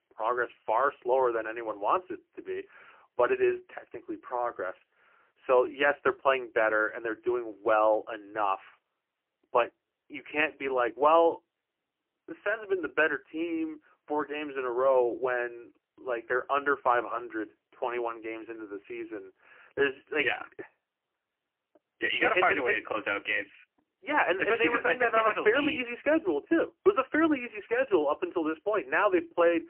progress far slower than anyone wants it to be, but it is technically progress. So yes they're playing better and they're doing well enough but you can't be like well the sens have been the better team four games in a row when like they're under 521 games into the season there's like Yeah, yeah you got to find and, and, and a way to close out games yeah and, and they were playing I that think on they on had a, a fairly lead. easy schedule too it was a fairly easy schedule up until this point now they've played